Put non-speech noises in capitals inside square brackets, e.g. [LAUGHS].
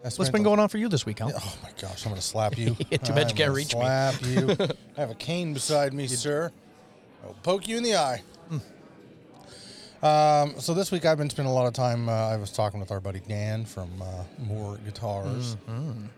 What's well, been a, going on for you this week, huh? Yeah, oh, my gosh. I'm going to slap you. Get [LAUGHS] you can reach. Slap me. [LAUGHS] you. I have a cane beside me, You'd... sir. I will poke you in the eye. Mm. Um, so, this week I've been spending a lot of time. Uh, I was talking with our buddy Dan from uh, Moore Guitars mm-hmm.